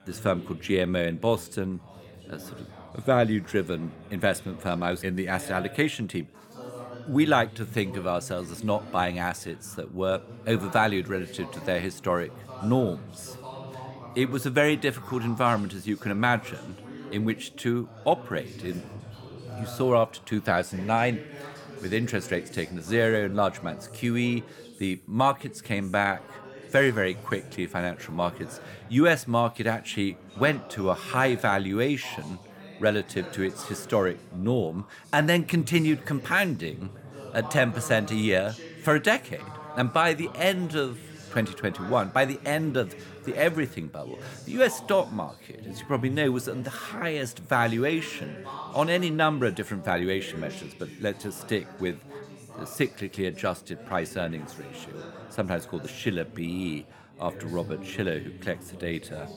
this firm called GMO in Boston, a sort of value driven investment firm. I was in the asset allocation team. We like to think of ourselves as not buying assets that were overvalued relative to their historic norms. It was a very difficult environment, as you can imagine, in which to operate. In, you saw after 2009 with interest rates taken to zero and large amounts qe, the markets came back very, very quickly, financial markets. u.s. market actually went to a high valuation relative to its historic norm and then continued compounding at 10% a year for a decade. and by the end of 2021, by the end of the everything bubble, the u.s. stock market, as you probably know, was on the highest valuation. On any number of different valuation measures, but let's just stick with the cyclically adjusted price earnings ratio, sometimes called the Schiller BE, after Robert Schiller, who collects the data